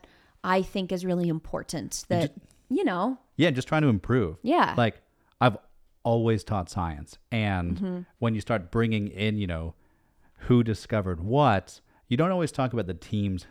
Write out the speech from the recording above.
i think is really important that and just, you know yeah just trying to improve yeah like i've always taught science and mm-hmm. when you start bringing in you know who discovered what you don't always talk about the teams